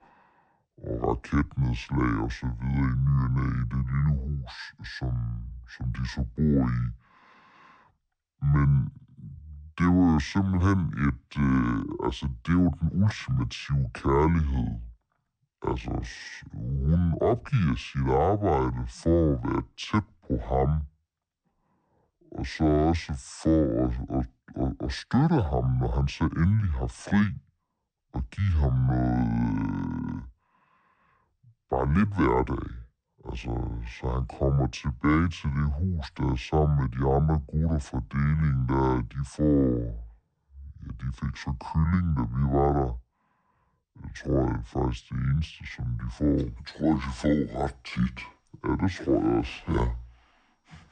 og raketnedslag og så videre i nyerne i det lille hus, som, som de så bor i. Men det var jo simpelthen et, øh, altså det var den ultimative kærlighed. Altså hun opgiver sit arbejde for at være tæt på ham, og så også for at, at, at, at støtte ham, når han så endelig har fri, og give ham noget øh, bare lidt hverdag. Altså, så han kommer tilbage til det hus, der er sammen med de andre gutter fra delingen, der de får, ja, de fik så kylling, da vi var der. Jeg tror jeg er faktisk det eneste, som de får. Jeg tror jeg, de får ret tit. Ja, det tror jeg også. Ja.